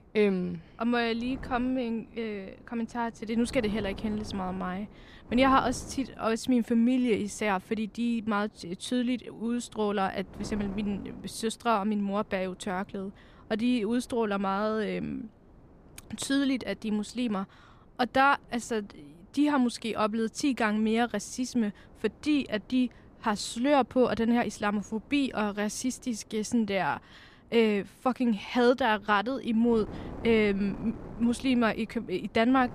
Æm. Og må jeg lige komme med en øh, kommentar til det? Nu skal det heller ikke hente så meget om mig. Men jeg har også tit også min familie især, fordi de meget tydeligt udstråler, at for eksempel min søstre og min mor bærer jo tørklæde, og de udstråler meget... Øh, tydeligt at de er muslimer og der altså de har måske oplevet 10 gange mere racisme fordi at de har slør på og den her islamofobi og racistiske sådan der øh, fucking had der er rettet imod øh, muslimer i Kø- i Danmark